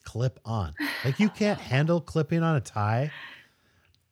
clip on. Like you can't handle clipping on a tie?